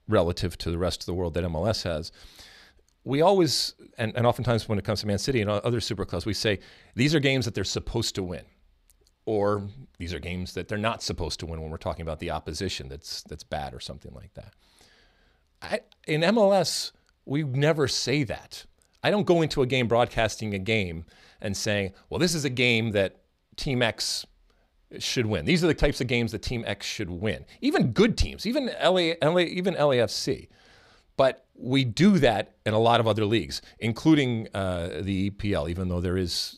relative to the rest of the world that MLS has. We always, and, and oftentimes when it comes to Man City and other super clubs, we say these are games that they're supposed to win, or these are games that they're not supposed to win when we're talking about the opposition that's, that's bad or something like that. I, in MLS, we never say that. I don't go into a game broadcasting a game and saying, "Well, this is a game that Team X should win." These are the types of games that Team X should win. Even good teams, even La, LA even LaFC. But we do that in a lot of other leagues, including uh, the EPL. Even though there is